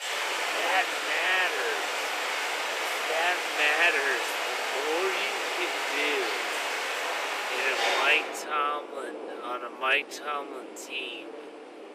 and that matters. That matters. The more you can do in a Mike Tomlin on a Mike Tomlin team,